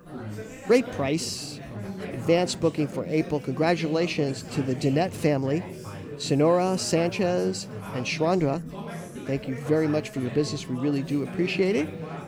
Great price. Advanced booking for April. Congratulations to the Dinette family, Sonora Sanchez and Shronda. Thank you very much for your business. We really do appreciate it